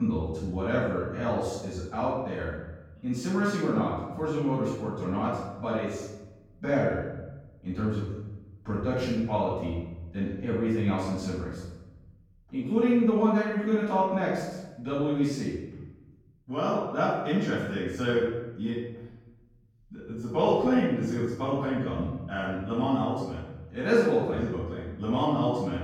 to whatever else is out there in sim racing or not Forza the motorsports or not, but is better in terms of production quality than everything else in sim racing, including the one that you're going to talk next, WEC. Well, that's interesting. So. Yeah. It's a bold claim. It's a bold claim gone. Um, Le Mans Ultimate. It is a bold claim. It is a bold claim. Lamont Ultimate.